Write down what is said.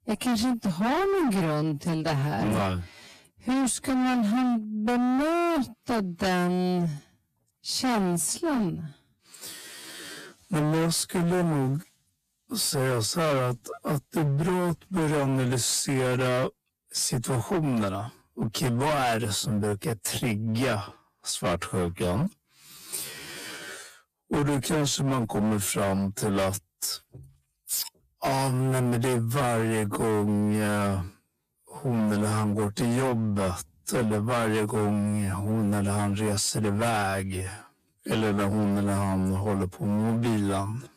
jag kanske inte har någon grund till det här. Nej. Hur ska man bemöta den känslan? Nej, men jag skulle nog säga så här, att, att det är bra att börja analysera situationerna. Okay, vad är det som brukar trigga svartsjukan? Och då kanske man kommer fram till att ah, nej, men det är varje gång hon eller han går till jobbet eller varje gång hon eller han reser iväg. Eller när hon eller han håller på med mobilen.